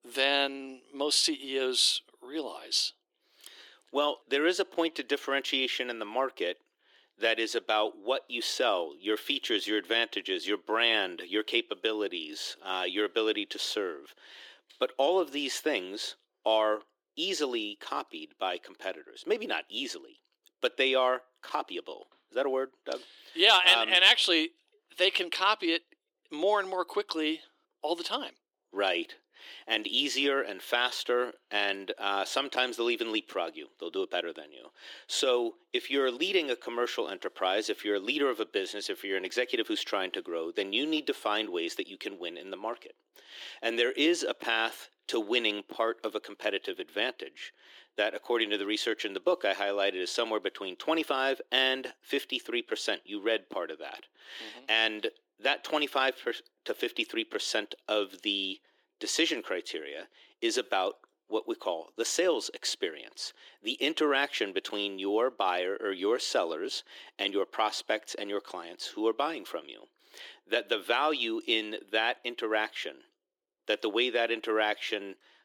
than most ceos realize well there is a point to differentiation in the market that is about what you sell, your features, your advantages, your brand, your capabilities, uh, your ability to serve. But all of these things are easily copied by competitors. Maybe not easily, but they are copyable. Is that a word, Doug? Yeah. And, um, and actually, they can copy it more and more quickly all the time. Right. And easier and faster. And uh, sometimes they'll even leapfrog you. They'll do it better than you. So if you're leading a commercial enterprise, if you're a leader of a business, if you're an executive who's trying to grow, then you need to find ways that you can win in the market. And there is a path to winning part of a competitive advantage that, according to the research in the book, I highlighted is somewhere between 25 and 53%. You read part of that. Mm-hmm. And that 25 to 53% of the Decision criteria is about what we call the sales experience, the interaction between your buyer or your sellers and your prospects and your clients who are buying from you. That the value in that interaction, that the way that interaction